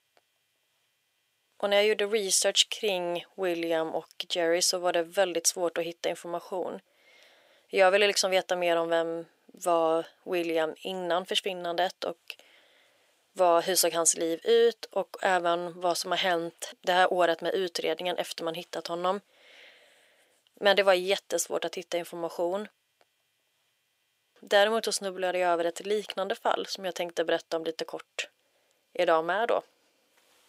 Och när jag gjorde research kring William och Jerry så var det väldigt svårt att hitta information. Jag ville liksom veta mer om vem var William innan försvinnandet. Hur såg hans liv ut och även vad som har hänt det här året med utredningen efter man hittat honom. Men det var jättesvårt att hitta information. Däremot så snubblade jag över ett liknande fall som jag tänkte berätta om lite kort idag med. då.